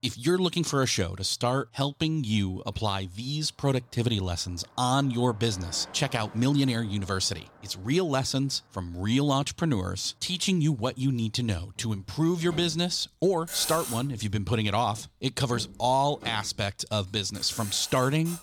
If you're looking for a show to start helping you apply these productivity lessons on your business, check out Millionaire University. It's real lessons from real entrepreneurs teaching you what you need to know to improve your business or start one if you've been putting it off. It covers all aspects of business from starting.